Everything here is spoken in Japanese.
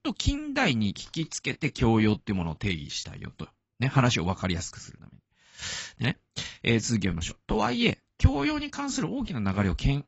と近代に聞きつけて、教養ってものを定義したいよと。ね、話を分かりやすくするために。でね、続きをましょう。とはいえ、教養に関する大きな流れを